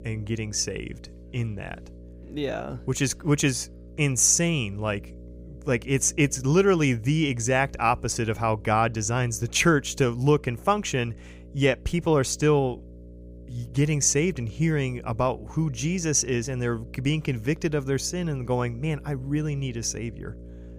and getting saved in that. Yeah. Which is which is insane like like it's it's literally the exact opposite of how god designs the church to look and function, yet people are still getting saved and hearing about who jesus is and they're being convicted of their sin and going man i really need a savior